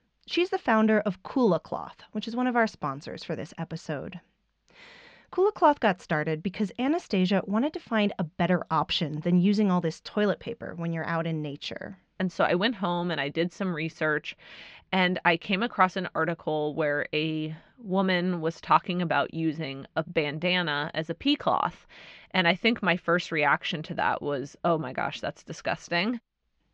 She's the founder of Kula Cloth, which is one of our sponsors for this episode. Kula cloth got started because Anastasia wanted to find a better option than using all this toilet paper when you're out in nature. And so I went home and I did some research, and I came across an article where a woman was talking about using a bandana as a pee cloth. And I think my first reaction to that was, "Oh my gosh, that's disgusting."